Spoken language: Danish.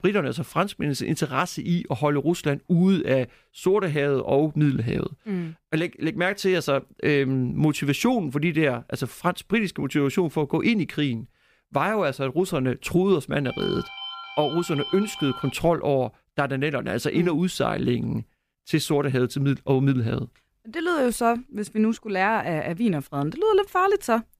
altså franskmændens interesse i at holde Rusland ude af Sortehavet og Middelhavet. Mm. Og læg, læg, mærke til, altså øhm, motivationen for de der, altså fransk-britiske motivation for at gå ind i krigen, var jo altså, at russerne troede os reddet, og russerne ønskede kontrol over altså mm. ind og udsejlingen til Sortehavet og Middelhavet. Det lyder jo så, hvis vi nu skulle lære af, af vin og freden, det lyder lidt farligt så,